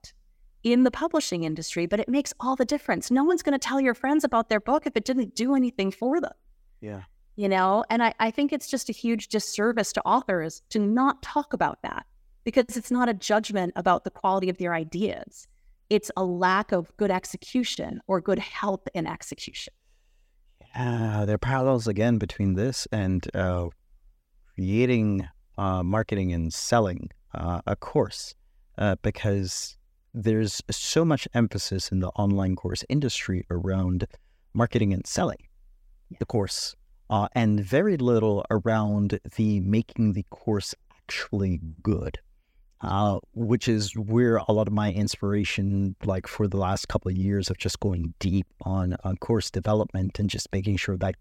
in the publishing industry but it makes all the difference no one's going to tell your friends about their book if it didn't do anything for them yeah you know and I, I think it's just a huge disservice to authors to not talk about that because it's not a judgment about the quality of their ideas it's a lack of good execution or good help in execution. Yeah, uh, there are parallels again between this and uh, creating, uh, marketing, and selling uh, a course, uh, because there's so much emphasis in the online course industry around marketing and selling yeah. the course, uh, and very little around the making the course actually good. Uh, which is where a lot of my inspiration, like for the last couple of years, of just going deep on on course development and just making sure that